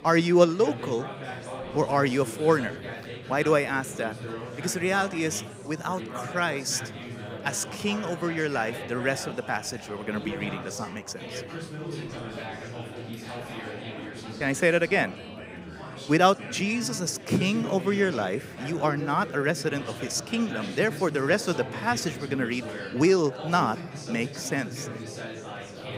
are you a local? Or are you a foreigner? Why do I ask that? Because the reality is, without Christ as king over your life, the rest of the passage we're gonna be reading does not make sense. Can I say that again? Without Jesus as king over your life, you are not a resident of his kingdom. Therefore, the rest of the passage we're gonna read will not make sense.